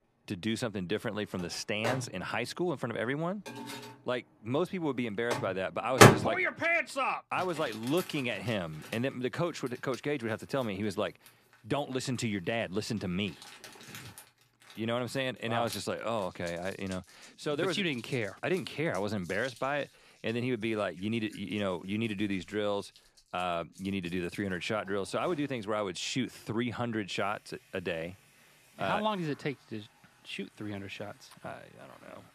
to do something differently from the stands in high school in front of everyone. Like most people would be embarrassed by that, but I was like, just pull like pull your pants up. I was like looking at him, and then the coach, would Coach Gage, would have to tell me he was like, "Don't listen to your dad, listen to me." you know what I'm saying? And wow. I was just like, "Oh, okay," I you know. So, there but was, you didn't care. I didn't care. I wasn't embarrassed by it. And then he would be like, "You need to, you know, you need to do these drills. uh, You need to do the 300 shot drills." So I would do things where I would shoot 300 shots a, a day. Uh, How long does it take to? shoot 300 shots uh, i don't know